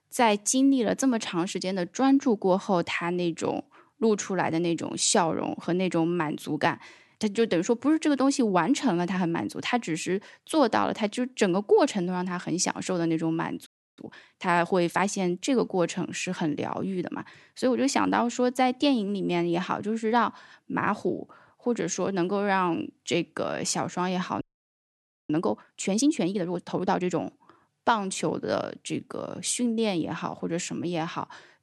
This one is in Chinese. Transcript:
在经历了这么长时间的专注过后，他那种露出来的那种笑容和那种满足感，他就等于说不是这个东西完成了，他很满足，他只是做到了，他就整个过程都让他很享受的那种满足。他会发现这个过程是很疗愈的嘛，所以我就想到说，在电影里面也好，就是让马虎或者说能够让这个小双也好，能够全心全意的，如果投入到这种。棒球的这个训练也好，或者什么也好